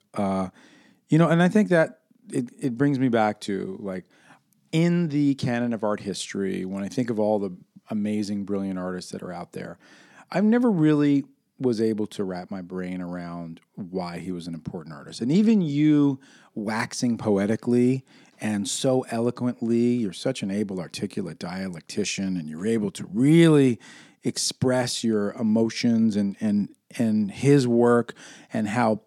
Uh, you know, and I think that it, it brings me back to like in the canon of art history, when I think of all the amazing, brilliant artists that are out there, I've never really was able to wrap my brain around why he was an important artist and even you waxing poetically and so eloquently you're such an able articulate dialectician and you're able to really express your emotions and and his work and how